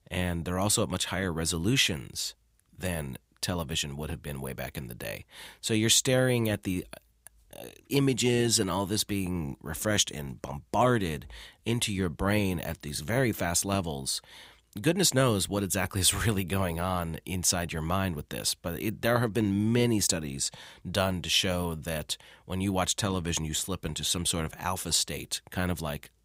and they're also at much higher resolutions than television would have been way back in the day. So you're staring at the uh, images and all this being refreshed and bombarded into your brain at these very fast levels. Goodness knows what exactly is really going on inside your mind with this, but it, there have been many studies done to show that when you watch television, you slip into some sort of alpha state, kind of like